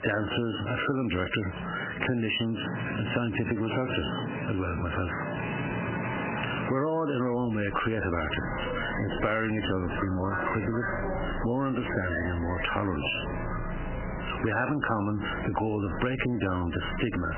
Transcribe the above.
dancers, a film director, clinicians, and scientific researchers, as well as myself. We're all in our own way creative artists, inspiring each other to be more inquisitive, more understanding, and more tolerant. We have in common the goal of breaking down the stigma